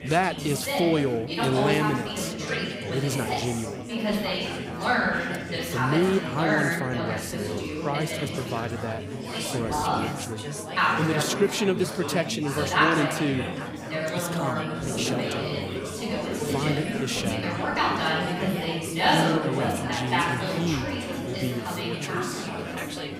That is foil and laminates. It is not genuine. And for me, I want to find rest now. And Christ has provided that for us spiritually. And the description of this protection in verse one and two is come, take shelter, find His shadow be a refugee and he will be your fortress